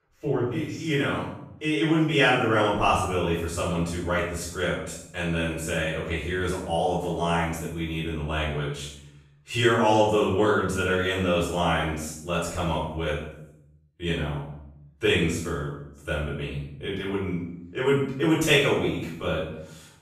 for this. You, you know, it, it wouldn't be out of the realm of possibility for someone to write the script and then say, Okay, here's all of the lines that we need in the language. Here are all of the words that are in those lines, let's come up with, you know, things for them to mean it, it wouldn't it would it would take a week but